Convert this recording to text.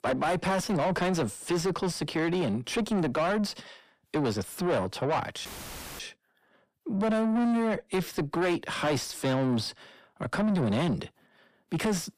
by bypassing all kinds of physical security and tricking the guards. It was a thrill to watch. But I wonder if the great heist films are coming to an end. Because